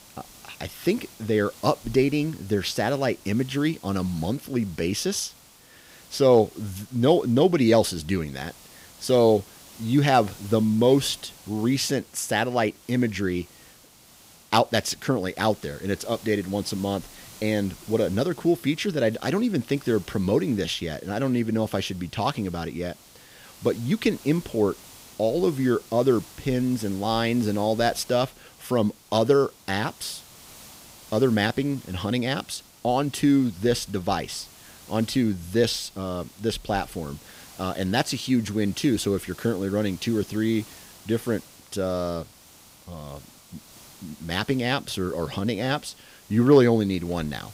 I think they are updating their satellite imagery on a monthly basis. So th- no nobody else is doing that. So you have the most recent satellite imagery out that's currently out there, and it's updated once a month. And what another cool feature that I, I don't even think they're promoting this yet, and I don't even know if I should be talking about it yet, but you can import all of your other pins and lines and all that stuff from other apps. Other mapping and hunting apps onto this device, onto this uh, this platform, uh, and that's a huge win too. So if you're currently running two or three different uh, uh, mapping apps or, or hunting apps, you really only need one now.